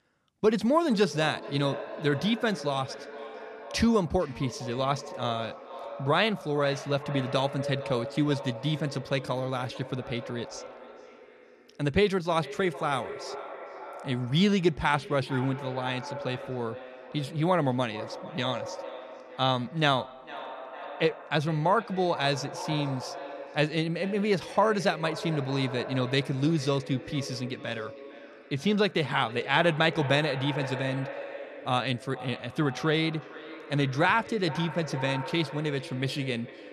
But it's more than just that. You know, their defense lost two important pieces. They lost uh Brian Flores left to be the Dolphins' head coach. He was the defensive play caller last year for the Patriots. And the Patriots lost Trey Flowers, a really good pass rusher who went to the Lions to play for. He, just, he wanted more money, let's be honest. Um, now, it, as remarkable as it seems, as, and maybe as hard as that might seem to believe that, you know, they could lose those two pieces and get better, it seems like they have. They added Michael Bennett at defensive end uh, in for, in, through a trade and they drafted a defensive end chase winovich from michigan